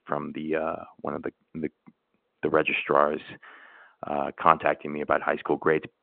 from the uh, one of the the the registrars uh contacting me about high school grades